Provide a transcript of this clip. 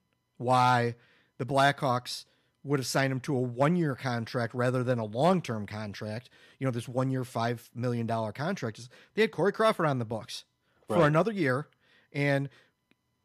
the Blackhawks would assign him to a one-year contract rather than a long-term contract, you know, this one-year, five-million-dollar contract—is they had Corey Crawford on the books right. for another year, and